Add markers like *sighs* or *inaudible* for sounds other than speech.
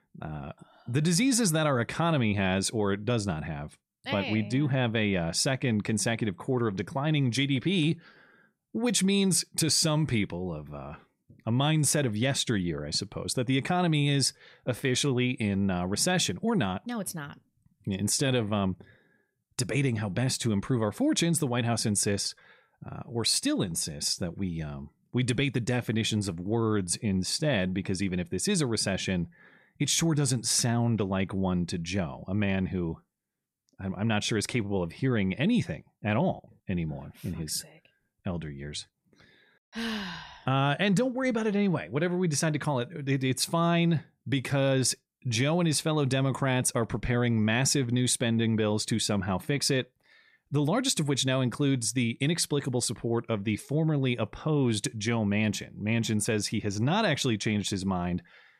uh, the diseases that our economy has or does not have. But we do have a uh, second consecutive quarter of declining GDP, which means to some people of uh, a mindset of yesteryear, I suppose, that the economy is officially in uh, recession or not? No, it's not. instead of um, debating how best to improve our fortunes, the White House insists uh, or still insists that we um, we debate the definitions of words instead, because even if this is a recession, it sure doesn't sound like one to Joe, a man who... I'm not sure is capable of hearing anything at all anymore oh, in sake. his elder years. *sighs* uh, and don't worry about it anyway. Whatever we decide to call it, it's fine because Joe and his fellow Democrats are preparing massive new spending bills to somehow fix it. The largest of which now includes the inexplicable support of the formerly opposed Joe Manchin. Manchin says he has not actually changed his mind.